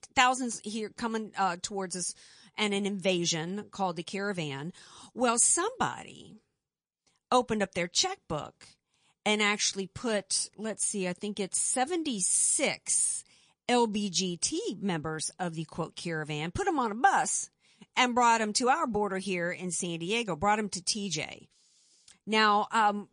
thousands here coming uh, towards us, and an invasion called the caravan. Well, somebody opened up their checkbook and actually put. Let's see, I think it's 76 LBGT members of the quote caravan put them on a bus. And brought them to our border here in San Diego, brought them to TJ. Now, um,